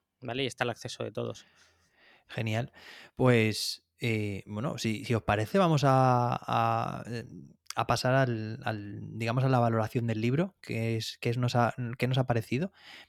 vale y está el acceso de todos genial pues eh, bueno si, si os parece vamos a a, a pasar al, al digamos a la valoración del libro que es que, es, nos, ha, que nos ha parecido